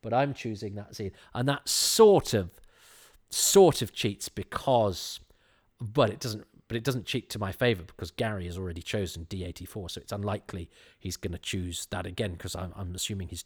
But I'm choosing that scene. And that sort of sort of cheats because but it doesn't but it doesn't cheat to my favor because gary has already chosen d84 so it's unlikely he's going to choose that again because I'm, I'm assuming his